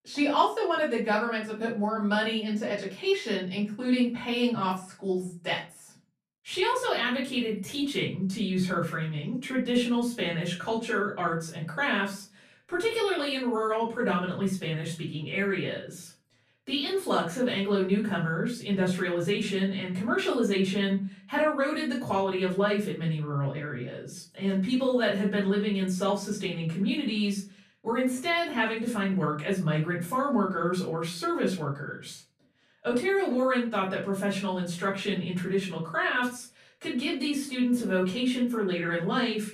She also wanted the government to put more money into education, including paying off school's debts. She also advocated teaching, to use her framing, traditional Spanish culture, arts, and crafts, particularly in rural, predominantly Spanish speaking areas. The influx of Anglo newcomers, industrialization, and commercialization had eroded the quality of life in many rural areas, and people that had been living in self sustaining communities were instead having to find work as migrant farm workers or service workers. Otero Warren thought that professional instruction in traditional crafts could give these students a vocation for later in life